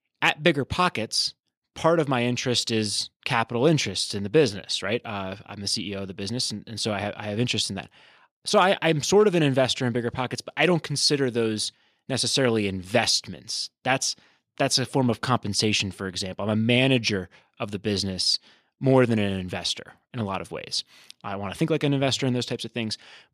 at bigger pockets part of my interest is capital interests in the business right uh, i'm the ceo of the business and, and so i have i have interest in that so I, i'm sort of an investor in bigger pockets but i don't consider those necessarily investments that's, that's a form of compensation for example i'm a manager of the business more than an investor in a lot of ways i want to think like an investor in those types of things